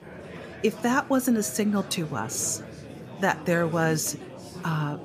If that wasn't a signal to us that there was uh,